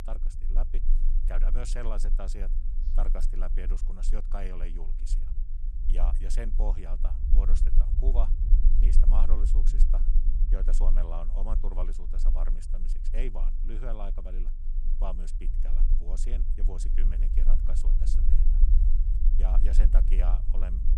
tarkasti läpi, käydään myös sellaiset asiat tarkasti läpi eduskunnassa, jotka ei ole julkisia. Ja, ja sen pohjalta muodostetaan kuva niistä mahdollisuuksista, joita Suomella on oman turvallisuutensa varmistamiseksi, ei vaan lyhyellä aikavälillä, vaan myös pitkällä vuosien ja vuosikymmenenkin ratkaisua tässä tehdä. Ja, ja sen takia olen